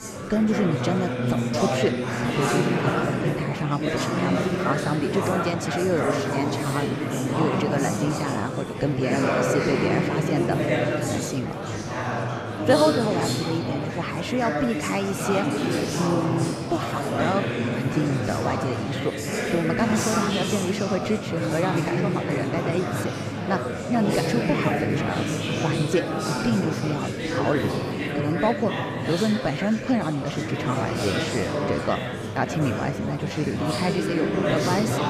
，跟就是你真的走出去，然后比如说你再跑到天台上啊或者什么样的地方相比，这中间其实又有时间差了嘛，又有这个冷静下来或者跟别人联系、被别人发现的可能性了。最后，最后我要提的一点就是，还是要避开一些嗯不好的环境的外界因素。就我们刚才说到，要建立社会支持和让你感受好的人待在一起，那让你感受不好的人和环境，一定就是要逃离。可能包括，比如说你本身困扰你的是职场环境，是这个，要亲密关系，那就是离开这些有毒的关系